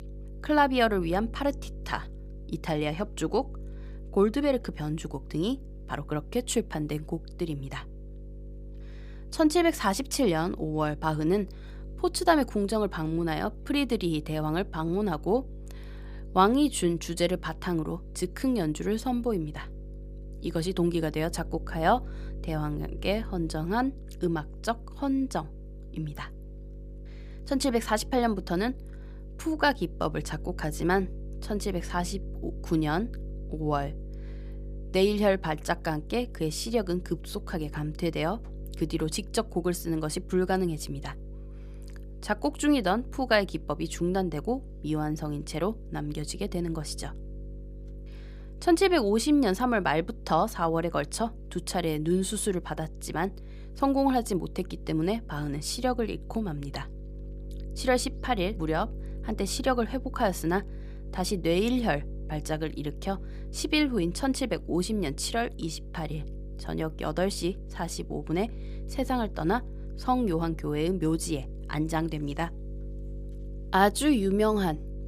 클라비어를 위한 파르티타, 이탈리아 협주곡, 골드베르크 변주곡 등이 바로 그렇게 출판된 곡들입니다. 1747년 5월 바흐는 포츠담의 궁정을 방문하여 프리드리히 대왕을 방문하고 왕이 준 주제를 바탕으로 즉흥 연주를 선보입니다. 이것이 동기가 되어 작곡하여 대왕에게 헌정한 음악적 헌정입니다. 1748년부터는 푸가 기법을 작곡하지만 1749년 5월 뇌일혈 발작과 함께 그의 시력은 급속하게 감퇴되어 그 뒤로 직접 곡을 쓰는 것이 불가능해집니다. 작곡 중이던 푸가의 기법이 중단되고 미완성인 채로 남겨지게 되는 것이죠. 1750년 3월 말부터 4월에 걸쳐 두 차례의 눈 수술을 받았지만 성공을 하지 못했기 때문에 바흐는 시력을 잃고 맙니다. 7월 18일 무렵 한때 시력을 회복하였으나 다시 뇌일혈 발작을 일으켜 11일 후인 1750년 7월 28일 저녁 8시 45분에 세상을 떠나 성 요한 교회의 묘지에 안장됩니다. 아주 유명한